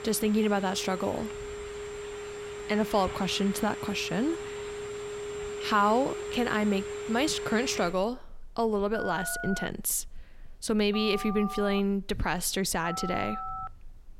just thinking about that struggle and a follow up question to that question How can I make my current struggle a little bit less intense? So, maybe if you've been feeling depressed or sad today,